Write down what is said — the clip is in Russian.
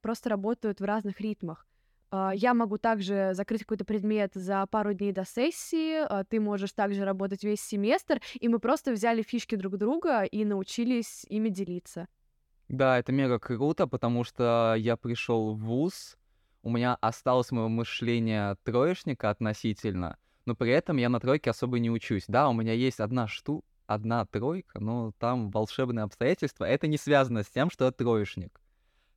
просто работают в разных ритмах. Я могу также закрыть какой-то предмет за пару дней до сессии, ты можешь также работать весь семестр, и мы просто взяли фишки друг друга и научились ими делиться. Да, это мега круто, потому что я пришел в ВУЗ, у меня осталось мое мышление троечника относительно, но при этом я на тройке особо не учусь. Да, у меня есть одна шту, одна тройка, но там волшебные обстоятельства. Это не связано с тем, что я троечник.